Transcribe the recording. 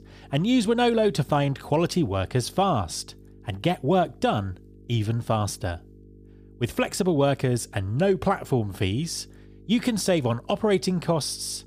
and use Winolo to find quality workers fast and get work done even faster. With flexible workers and no platform fees, you can save on operating costs,